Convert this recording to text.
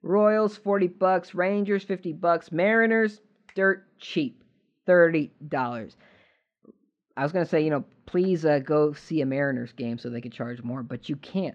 Royals, 40 bucks. Rangers, 50 bucks. Mariners, dirt cheap, $30. I was going to say, you know, please uh, go see a Mariners game so they could charge more, but you